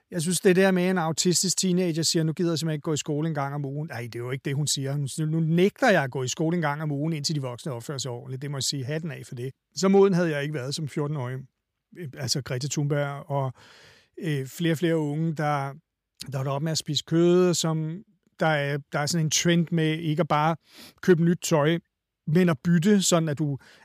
jeg synes, det der med at en autistisk teenager siger, nu gider jeg simpelthen ikke gå i skole en gang om ugen. Nej, det er jo ikke det, hun siger. Hun siger, Nu nægter jeg at gå i skole en gang om ugen, indtil de voksne opfører sig ordentligt. Det må jeg sige, hatten af for det. Så moden havde jeg ikke været som 14-årig. Altså, Greta Thunberg og øh, flere og flere unge, der der var der op med at spise kød, som der er, der er, sådan en trend med ikke at bare købe nyt tøj, men at bytte, sådan at du,